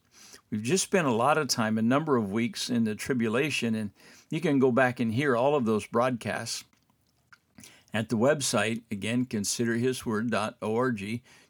We've just spent a lot of time, a number of weeks in the tribulation, and you can go back and hear all of those broadcasts. At the website, again, consider considerhisword.org.